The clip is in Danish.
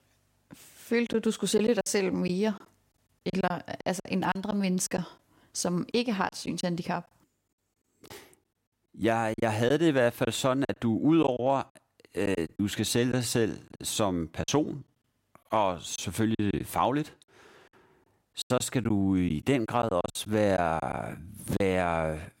Følte du, at du skulle sælge dig selv mere, eller altså end andre mennesker, som ikke har et synshandicap? Jeg, jeg havde det i hvert fald sådan, at du udover, at øh, du skal sælge dig selv som person, og selvfølgelig fagligt, så skal du i den grad også være, være